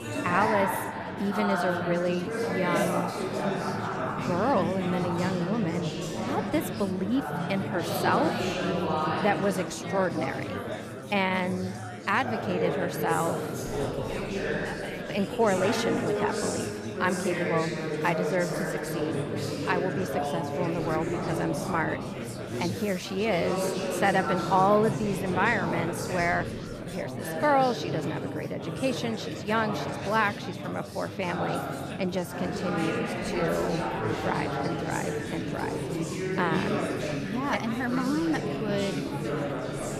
Alice, even as a really young girl and then a young woman, had this belief in herself that was extraordinary and advocated herself in correlation with that belief I'm capable, I deserve to succeed, I will be successful in the world because I'm smart. And here she is set up in all of these environments where, oh, here's this girl. She doesn't have a great education. She's young. She's black. She's from a poor family and just continues to thrive and thrive and thrive. Um, yeah. And-, and her mom would